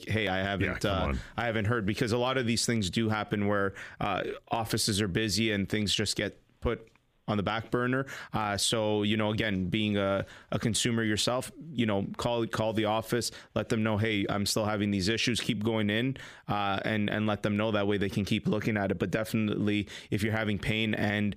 hey, I haven't, yeah, uh, I haven't heard because a lot of these things do happen where uh, offices are busy and things just get put on the back burner. Uh, so you know, again, being a, a consumer yourself. You know, call call the office. Let them know, hey, I'm still having these issues. Keep going in, uh, and and let them know that way they can keep looking at it. But definitely, if you're having pain and